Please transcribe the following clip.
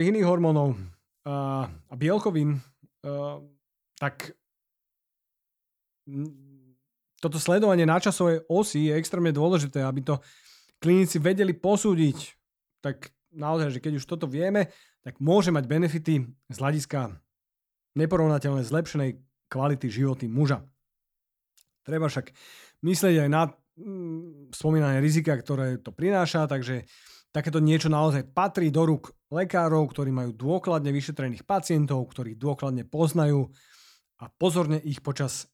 iných hormónov a, a bielkovín, a, tak toto sledovanie na časovej osi je extrémne dôležité, aby to klinici vedeli posúdiť, tak naozaj, že keď už toto vieme, tak môže mať benefity z hľadiska neporovnateľnej zlepšenej kvality životy muža. Treba však myslieť aj na mm, spomínanie rizika, ktoré to prináša, takže takéto niečo naozaj patrí do rúk lekárov, ktorí majú dôkladne vyšetrených pacientov, ktorí dôkladne poznajú a pozorne ich počas